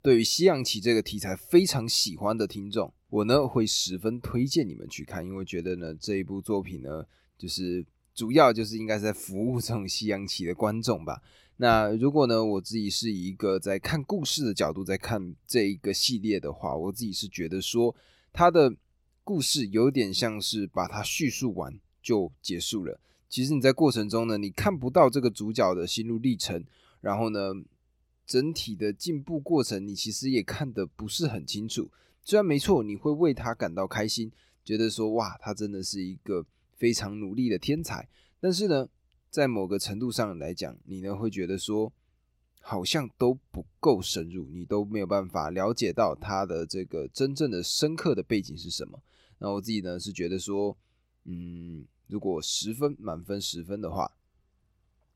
对于西洋棋这个题材非常喜欢的听众，我呢会十分推荐你们去看，因为觉得呢这一部作品呢，就是主要就是应该是在服务这种西洋棋的观众吧。那如果呢我自己是一个在看故事的角度在看这一个系列的话，我自己是觉得说它的故事有点像是把它叙述完就结束了。其实你在过程中呢，你看不到这个主角的心路历程，然后呢整体的进步过程，你其实也看得不是很清楚。虽然没错，你会为他感到开心，觉得说哇，他真的是一个非常努力的天才。但是呢，在某个程度上来讲，你呢会觉得说，好像都不够深入，你都没有办法了解到他的这个真正的深刻的背景是什么。那我自己呢是觉得说，嗯，如果十分满分十分的话